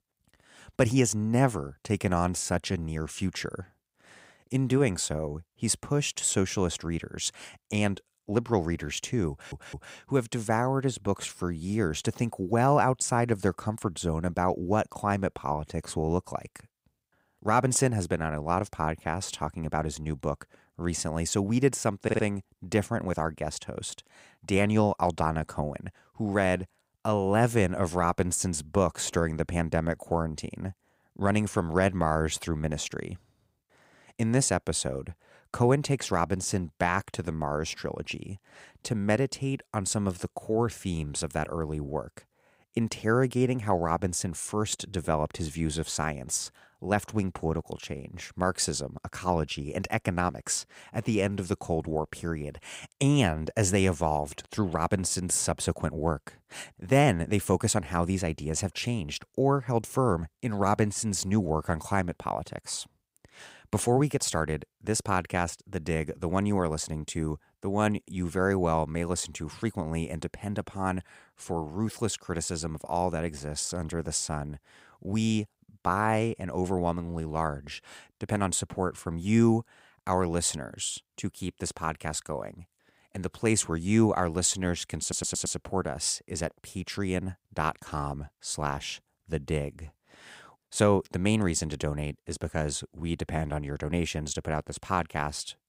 But he has never taken on such a near future. In doing so, he's pushed socialist readers and Liberal readers, too, who have devoured his books for years to think well outside of their comfort zone about what climate politics will look like. Robinson has been on a lot of podcasts talking about his new book recently, so we did something different with our guest host, Daniel Aldana Cohen, who read 11 of Robinson's books during the pandemic quarantine, running from Red Mars through Ministry. In this episode, Cohen takes Robinson back to the Mars trilogy to meditate on some of the core themes of that early work, interrogating how Robinson first developed his views of science, left wing political change, Marxism, ecology, and economics at the end of the Cold War period, and as they evolved through Robinson's subsequent work. Then they focus on how these ideas have changed or held firm in Robinson's new work on climate politics before we get started this podcast the dig the one you are listening to the one you very well may listen to frequently and depend upon for ruthless criticism of all that exists under the sun we by an overwhelmingly large depend on support from you our listeners to keep this podcast going and the place where you our listeners can support us is at patreon.com slash the dig so, the main reason to donate is because we depend on your donations to put out this podcast